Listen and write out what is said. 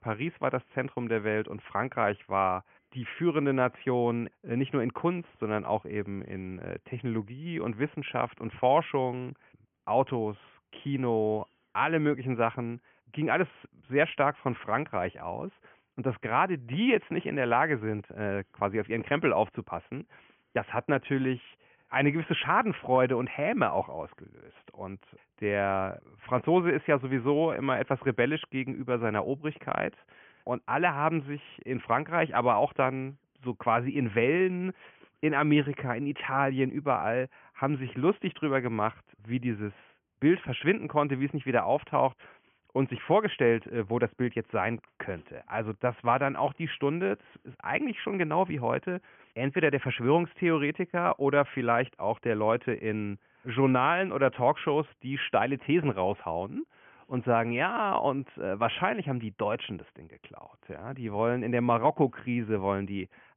Paris war das Zentrum der Welt und Frankreich war die führende Nation, nicht nur in Kunst, sondern auch eben in Technologie und Wissenschaft und Forschung, Autos, Kino, alle möglichen Sachen, ging alles sehr stark von Frankreich aus. Und dass gerade die jetzt nicht in der Lage sind, äh, quasi auf ihren Krempel aufzupassen, das hat natürlich eine gewisse Schadenfreude und Häme auch ausgelöst. Und der Franzose ist ja sowieso immer etwas rebellisch gegenüber seiner Obrigkeit. Und alle haben sich in Frankreich, aber auch dann so quasi in Wellen in Amerika, in Italien, überall, haben sich lustig drüber gemacht, wie dieses Bild verschwinden konnte, wie es nicht wieder auftaucht und sich vorgestellt, wo das Bild jetzt sein könnte. Also das war dann auch die Stunde, das ist eigentlich schon genau wie heute, entweder der Verschwörungstheoretiker oder vielleicht auch der Leute in Journalen oder Talkshows, die steile Thesen raushauen und sagen ja und äh, wahrscheinlich haben die deutschen das Ding geklaut ja die wollen in der Marokko Krise wollen die